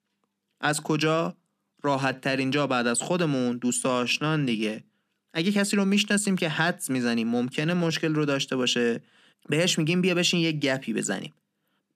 از کجا؟ راحت ترین جا بعد از خودمون دوست آشنان دیگه اگه کسی رو میشناسیم که حدس میزنیم ممکنه مشکل رو داشته باشه بهش میگیم بیا بشین یه گپی بزنیم